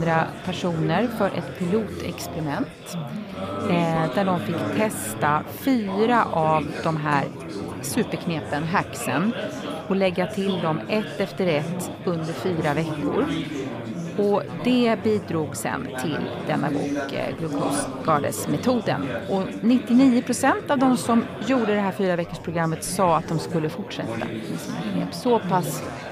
personer för ett pilotexperiment. Mm. Eh, där de fick testa fyra av de här superknepen, hacksen, och lägga till dem ett efter ett under fyra veckor. Och det bidrog sen till denna bok eh, Glucose Gardess-metoden. 99 av de som gjorde det här fyra veckorsprogrammet sa att de skulle fortsätta med sina knep. Så pass